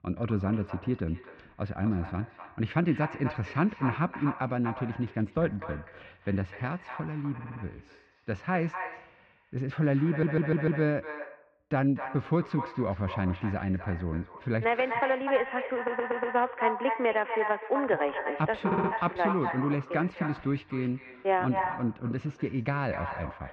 Und Otto Sander zitiert dann aus einmal, das waren. Und ich fand den Satz interessant und habe ihn aber natürlich nicht ganz deuten können, wenn das Herz voller Liebe ist. Das heißt, es ist voller Liebe. Dann bevorzugst du auch wahrscheinlich diese eine Person. Wenn es voller Liebe ist, hast du überhaupt keinen Blick mehr dafür, was ungerecht ist. Absolut. Du absolut. Und du okay. lässt ganz vieles durchgehen. Ja. Und es und, und ist dir egal, auch